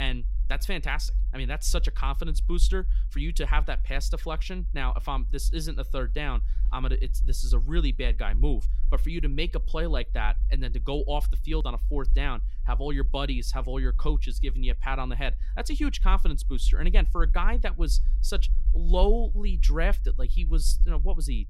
and that's fantastic i mean that's such a confidence booster for you to have that pass deflection now if i'm this isn't a third down i'm gonna it's this is a really bad guy move but for you to make a play like that and then to go off the field on a fourth down have all your buddies have all your coaches giving you a pat on the head that's a huge confidence booster and again for a guy that was such lowly drafted like he was you know what was he